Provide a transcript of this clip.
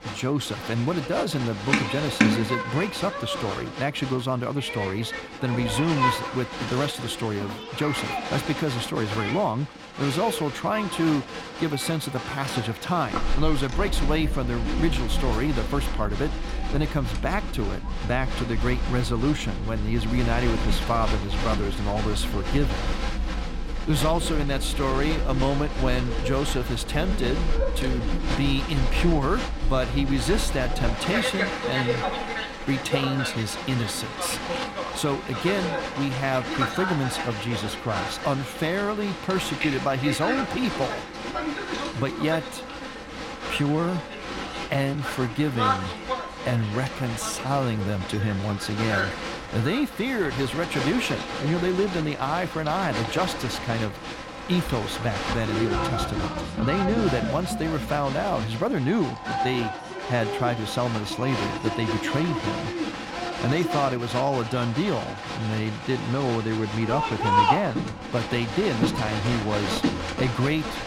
joseph and what it does in the book of genesis is it breaks up the story it actually goes on to other stories then resumes with the rest of the story of joseph that's because the story is very long it was also trying to give a sense of the passage of time in other words it breaks away from the original story the first part of it then it comes back to it back to the great resolution when he is reunited with his father and his brothers and all is forgiven there's also in that story a moment when joseph is tempted to be impure, but he resists that temptation and retains his innocence. So again, we have prefigurements of Jesus Christ, unfairly persecuted by his own people, but yet pure and forgiving and reconciling them to him once again. They feared his retribution. You know, they lived in the eye for an eye, the justice kind of ethos back then in the old testament they knew that once they were found out his brother knew that they had tried to sell him into slavery that they betrayed him and they thought it was all a done deal and they didn't know they would meet up with him again but they did and this time he was a great